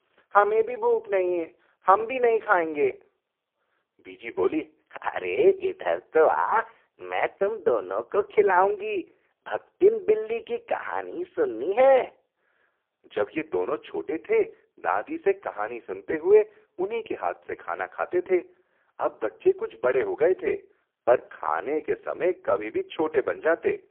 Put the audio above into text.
हमें भी भूख नहीं है हम भी नहीं खाएंगे बीजी बोली अरे इधर तो आ मैं तुम दोनों को खिलाऊंगी भक्तिन बिल्ली की कहानी सुननी है जब ये दोनों छोटे थे दादी से कहानी सुनते हुए उन्हीं के हाथ से खाना खाते थे अब बच्चे कुछ बड़े हो गए थे पर खाने के समय कभी भी छोटे बन जाते